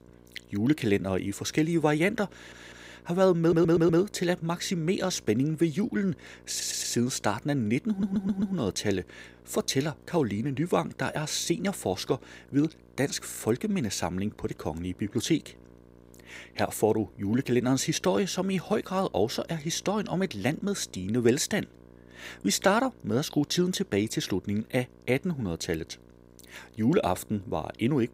Julekalendere i forskellige varianter har været med til at maksimere spændingen ved julen siden starten af 1900-tallet, fortæller Karoline Nyvang, der er seniorforsker ved Dansk Folkemindesamling på det Kongelige Bibliotek. Her får du julekalenderens historie, som i høj grad også er historien om et land med stigende velstand. Vi starter med at skrue tiden tilbage til slutningen af 1800-tallet. Juleaften var endnu ikke